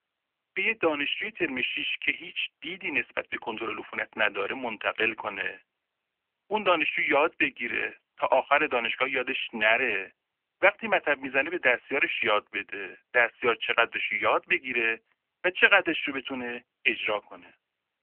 به یه دانشجوی ترمشیش که هیچ دیدی نسبت به کنترل فونت نداره منتقل کنه اون دانشجو یاد بگیره تا آخر دانشگاه یادش نره وقتی مطب میزنه به دستیارش یاد بده دستیار چقدرش یاد بگیره و چقدرش رو بتونه اجرا کنه